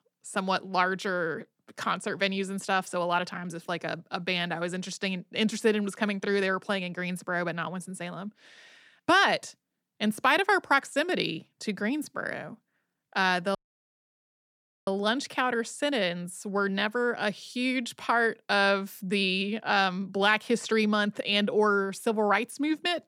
somewhat larger concert venues and stuff so a lot of times if like a, a band i was interesting, interested in was coming through they were playing in greensboro but not once in salem but in spite of our proximity to greensboro uh, the lunch counter sit-ins were never a huge part of the um, black history month and or civil rights movement